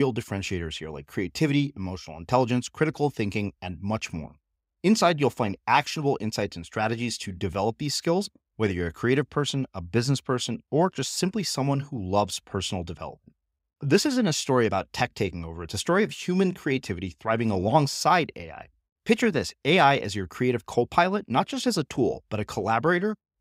differentiators here, like creativity, emotional intelligence, critical thinking, and much more. Inside, you'll find actionable insights and strategies to develop these skills, whether you're a creative person, a business person, or just simply someone who loves personal development. This isn't a story about tech taking over. It's a story of human creativity thriving alongside AI. Picture this AI as your creative co pilot, not just as a tool, but a collaborator